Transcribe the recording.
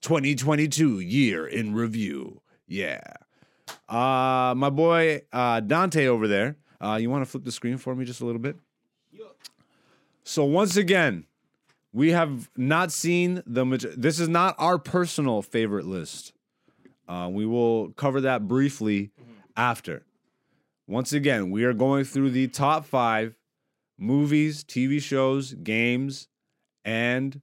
year in review. Yeah. Uh my boy uh Dante over there. Uh you want to flip the screen for me just a little bit? Yeah. So once again, we have not seen the This is not our personal favorite list. Uh we will cover that briefly mm-hmm. after. Once again, we are going through the top 5 movies tv shows games and